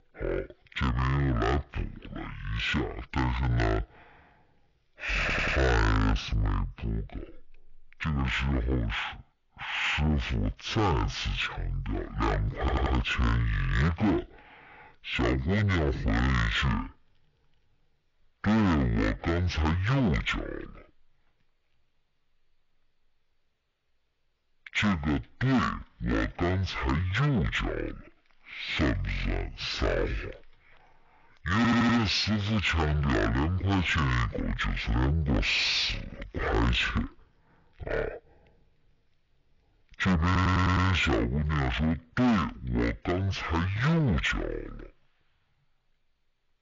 好，这边又来补了一下，但是呢，还是没补够。这个时候是师傅再次强调，两块钱一个。小姑娘回了一句：“对我刚才又交了。”这个对我刚才又交了，算不算撒谎？因为师傅强调两块钱一个就是两个四块钱啊。这边小姑娘说：“对我刚才又交了